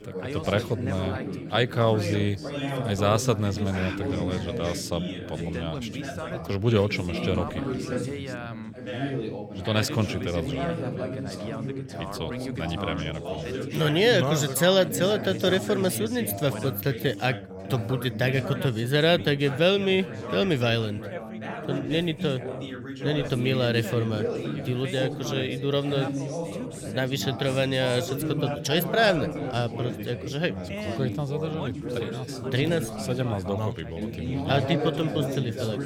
takéto prechodné aj kauzy, aj zásadné zmeny a tak ďalej, že dá sa podľa mňa ešte, akože bude o čom ešte roky písať, si myslím. Že to neskončí teraz, že proste, Fico není premiéra, koniec. No nie, akože no, tak... celá, celá táto reforma súdnictva v podstate, ak to bude tak, ako to vyzerá, tak je veľmi, veľmi violent. To není to, není to milá reforma. Tí ľudia akože idú rovno na vyšetrovanie a všetko toto, čo je správne a proste akože hej. Koľko ich tam zadržali? 13? 13? 17 no. dokopy bolo tých ľudí. A tých potom pustili v